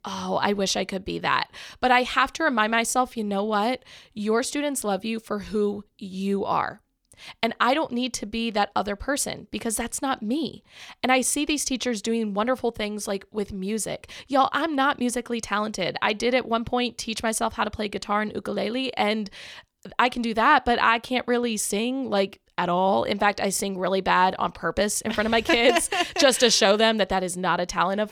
oh, I wish I could be that. But I have to remind myself you know what? Your students love you for who you are and i don't need to be that other person because that's not me and i see these teachers doing wonderful things like with music y'all i'm not musically talented i did at one point teach myself how to play guitar and ukulele and i can do that but i can't really sing like at all in fact i sing really bad on purpose in front of my kids just to show them that that is not a talent of